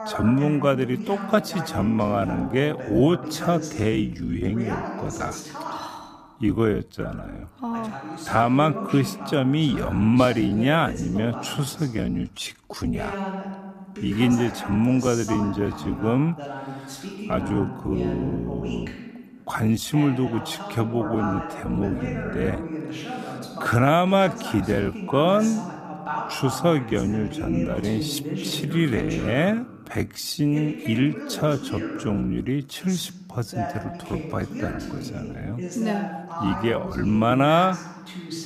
전문가들이 똑같이 전망하는 게 5차 대유행이 올 거다 아. 이거였잖아요. 아. 다만 그 시점이 연말이냐 아니면 추석 연휴 직후냐 이게 이제 전문가들이 제 지금 아주 그 관심을 두고 지켜보고 있는 대목인데 그나마 기댈 건. 추석 연휴 전날인 17일에 백신 일차 접종률이 70%를 돌파했다는 거잖아요. 네. 이게 얼마나